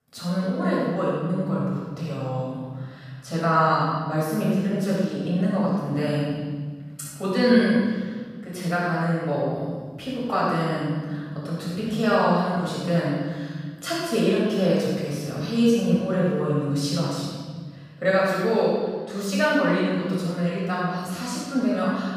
저는 오래 누워있는 걸 못해요. 제가 말씀이 들은 적이 있는 것 같은데, 모든그 제가 가는 뭐, 피부과든, 어떤 두피 케어 하는 곳이든, 차트에 이렇게 적혀 있어요. 헤이즈님 오래 누워있는 거 싫어하심. 그래가지고, 2 시간 걸리는 것도 저는 일단 뭐한 40분 되면,